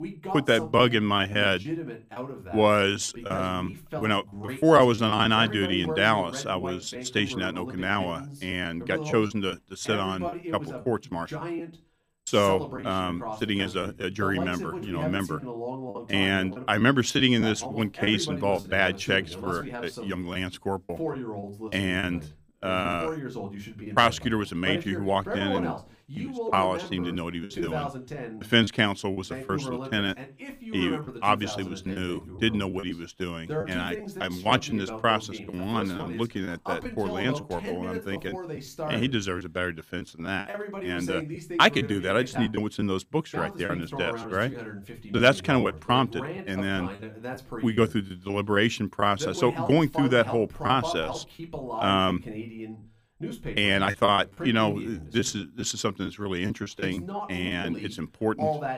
put that bug in my head was um, when I, before I was on I 9 duty in Dallas, I was stationed out in Okinawa and got chosen to, to sit on a couple of courts, martial. So, um, sitting as a, a jury member, you know, a member and i remember sitting in this one case involved bad checks for a young lance corporal and uh, prosecutor was a major who walked in and he was polished seemed to know what he was doing defense counsel was a first lieutenant he obviously was new didn't know what he was doing and i i'm watching this process go on and i'm looking at that poor lance corporal and i'm thinking man he deserves a better defense than that and uh, i could do that i just need to know what's in those books right there on his desk right so that's kind of what prompted it and then we go through the deliberation process so going through that whole process um, and i thought you know this is this is something that's really interesting and it's important